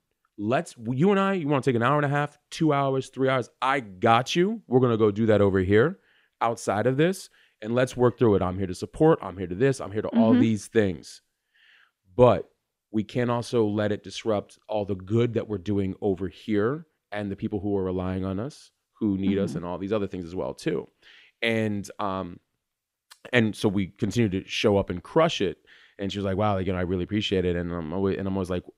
let's you and i you want to take an hour and a half 2 hours 3 hours i got you we're going to go do that over here outside of this and let's work through it i'm here to support i'm here to this i'm here to mm-hmm. all these things but we can also let it disrupt all the good that we're doing over here and the people who are relying on us who need mm-hmm. us and all these other things as well too and um and so we continue to show up and crush it and she was like, wow, like, you know, I really appreciate it. And I'm, always, and I'm always like,